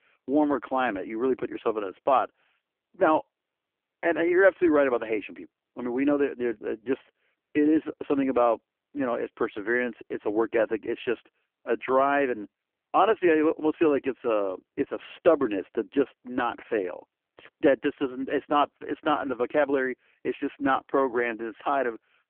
warmer climate. You really put yourself in a spot. Now, and you're absolutely right about the Haitian people. I mean, we know that they're, they're just, it is something about, you know, it's perseverance. It's a work ethic. It's just a drive. And honestly, I almost feel like it's a, it's a stubbornness to just not fail. That just isn't, it's not, it's not in the vocabulary. It's just not programmed inside of